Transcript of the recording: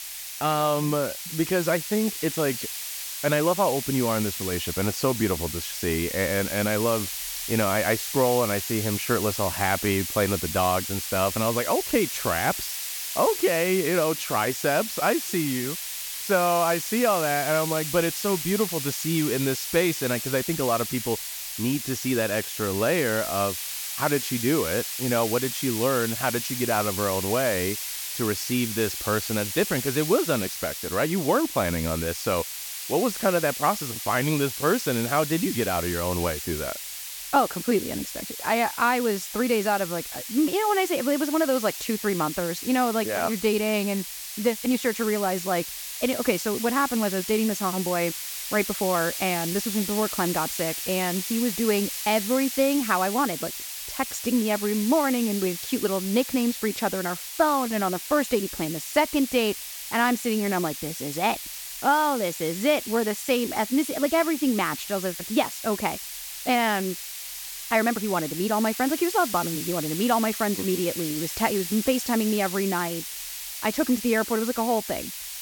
Um, because I think it's like. And I love how open you are in this relationship, and it's so beautiful to see. And and I love, you know, I, I scroll and I see him shirtless, all happy, playing with the dogs and stuff. And I was like, okay, traps, okay, you know, triceps, I see you. So I see all that, and I'm like, but it's so beautiful to see you in this space. And I, because I think a lot of people need to see that extra layer of how did she do it? You know, what did she learn? How did she get out of her own way to receive this person that's different? Because it was unexpected, right? You weren't planning on this, so. What was kind of that process of finding this person, and how did you get out of your own way through that? Oh, completely unexpected. I I was three days out of like you know when I say it, it was one of those like two three monthers. You know like yeah. you're dating and then you start to realize like and it, okay so what happened was I was dating this homeboy right before and this was before Clem got sick and he was doing everything how I wanted like he was texting me every morning and we had cute little nicknames for each other in our phone and on the first date he planned the second date and I'm sitting here and I'm like this is it. Oh, this is it. We're the same ethnicity. Like everything matched. I was like, yes, okay. And I remember he wanted to meet all my friends. Like he was love bombing me. He wanted to meet all my friends mm-hmm. immediately. He was te- he was facetiming me every night. I took him to the airport. It was like a whole thing.